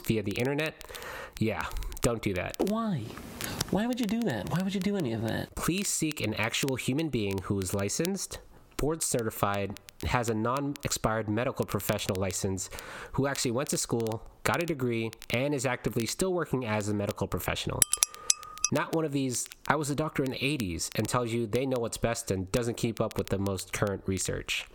via the internet, yeah, don't do that. Why? Why would you do that? Why would you do any of that? Please seek an actual human being who is licensed, board-certified, has a non expired medical professional license who actually went to school, got a degree, and is actively still working as a medical professional. Not one of these, I was a doctor in the 80s, and tells you they know what's best and doesn't keep up with the most current research.